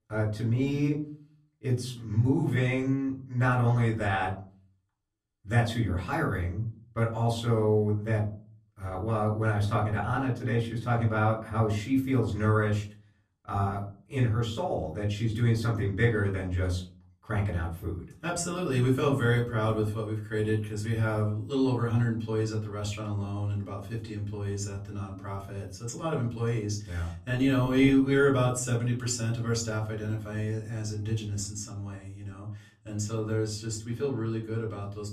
uh, to me, it's moving not only that... That's who you're hiring, but also that. Uh, well, when I was talking to Anna today, she was talking about how she feels nourished uh, in her soul that she's doing something bigger than just cranking out food. Absolutely. We feel very proud with what we've created because we have a little over 100 employees at the restaurant alone and about 50 employees at the nonprofit. So it's a lot of employees. Yeah. And you know, we we're about 70% of our staff identify as indigenous in some way, you know. And so there's just we feel really good about those